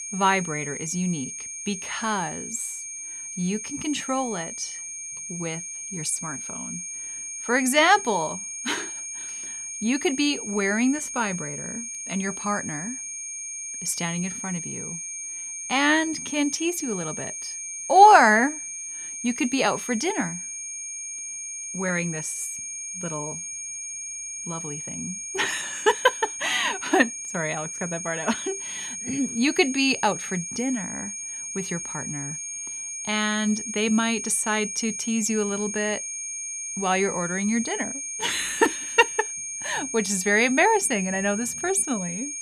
vibrator is unique because you can control it with your smartphone. For example, you could be wearing this vibrator and your partner is standing in front of you and can tease you a little bit or you could be out for dinner wearing this little lovely thing sorry alex cut that part out you could be out for dinner with your partner and they might decide to tease you a little bit while you're ordering your dinner which is very embarrassing and i know this personally